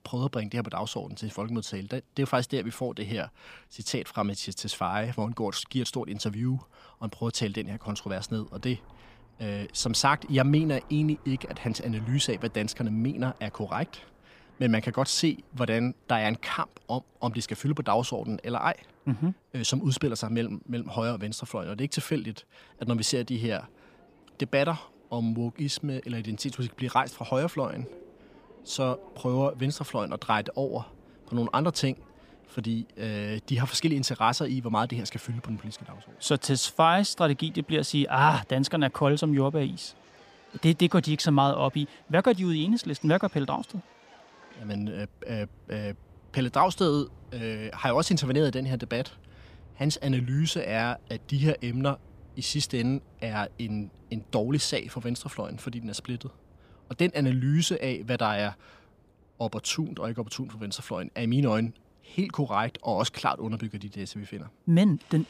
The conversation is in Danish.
prøvede at bringe det her på dagsordenen til folkemødetal. Det er jo faktisk der, vi får det her citat fra Mathias Tesfaye, hvor han går, giver et stort interview, og prøver at tale den her kontrovers ned. Og det, øh, som sagt, jeg mener egentlig ikke, at hans analyse af, hvad danskerne mener, er korrekt. Men man kan godt se, hvordan der er en kamp om, om det skal fylde på dagsordenen eller ej, mm-hmm. øh, som udspiller sig mellem, mellem højre og venstrefløjen. Og det er ikke tilfældigt, at når vi ser de her debatter om wokisme eller identitetsmusik bliver rejst fra højrefløjen, så prøver venstrefløjen at dreje det over på nogle andre ting, fordi øh, de har forskellige interesser i, hvor meget det her skal fylde på den politiske dagsorden. Så Tesfajs strategi, det bliver at sige, ah, danskerne er kolde som jordbær af is. Det, det går de ikke så meget op i. Hvad gør de ude i enhedslisten? Hvad gør Pelle Dragsted? Jamen, øh, øh, Pelle Dragsted øh, har jo også interveneret i den her debat. Hans analyse er, at de her emner i sidste ende er en, en dårlig sag for venstrefløjen, fordi den er splittet. Og den analyse af, hvad der er opportunt og ikke opportunt for venstrefløjen, er i mine øjne helt korrekt og også klart underbygger de data, vi finder. Men den